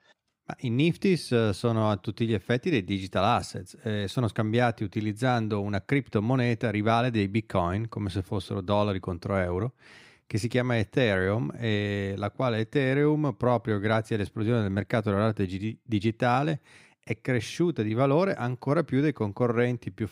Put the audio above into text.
ma i niftis sono a tutti gli effetti dei digital assets, eh, sono scambiati utilizzando una criptomoneta rivale dei bitcoin, come se fossero dollari contro euro, che si chiama Ethereum, e la quale Ethereum, proprio grazie all'esplosione del mercato dell'arte g- digitale, è cresciuta di valore ancora più dei concorrenti più